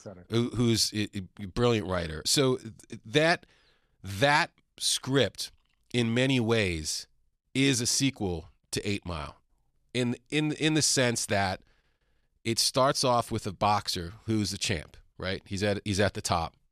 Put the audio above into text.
Kurt Sutter. Who, who's a, a brilliant writer? So that that script, in many ways, is a sequel to Eight Mile, in in in the sense that it starts off with a boxer who's the champ, right? He's at he's at the top,